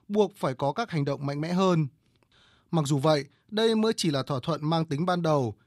buộc phải có các hành động mạnh mẽ hơn. Mặc dù vậy, đây mới chỉ là thỏa thuận mang tính ban đầu,